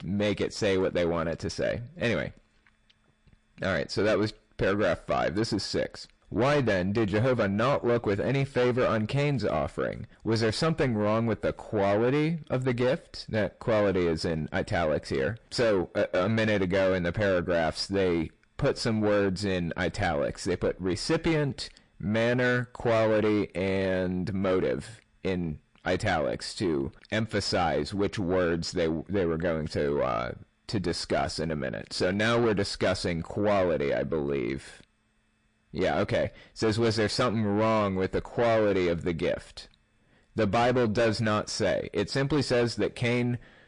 make it say what they want it to say. Anyway, all right, so that was paragraph 5. This is 6. Why then did Jehovah not look with any favor on Cain's offering? Was there something wrong with the quality of the gift? That quality is in italics here. So a, a minute ago in the paragraphs, they put some words in italics. They put recipient manner quality and motive in italics to emphasize which words they they were going to uh to discuss in a minute so now we're discussing quality i believe yeah okay it says was there something wrong with the quality of the gift the bible does not say it simply says that cain